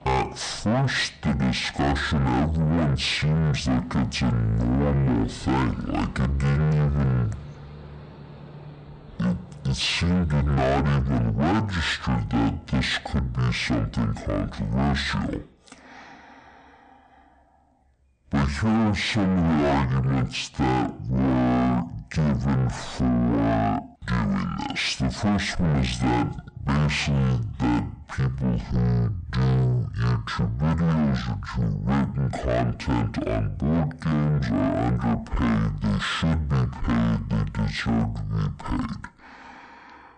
at first the discussion everyone seems like it's a normal thing like it didn't even it, it seemed to not even register that this could be something controversial but here are some of the arguments that were given for doing this. The first one is that basically that people who do YouTube videos or do written content on board games are underpaid. They should be paid. They deserve to be paid.